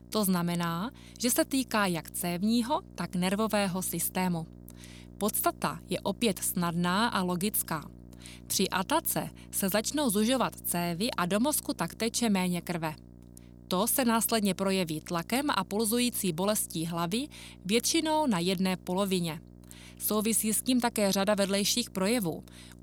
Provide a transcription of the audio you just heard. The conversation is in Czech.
To znamená, že se týká jak cévního, tak nervového systému. Podstata je opět snadná a logická. Při atace se začnou zužovat cévy a do mozku tak teče méně krve. To se následně projeví tlakem a pulzující bolestí hlavy většinou na jedné polovině. Souvisí s tím také řada vedlejších projevů.